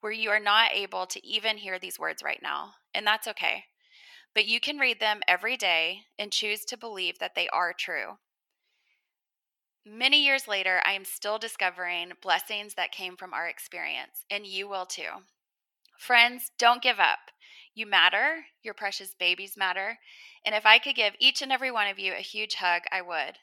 where you are not able to even hear these words right now, and that's okay but you can read them every day and choose to believe that they are true. Many years later, I am still discovering blessings that came from our experience, and you will too. Friends, don't give up. You matter, your precious babies matter, and if I could give each and every one of you a huge hug, I would.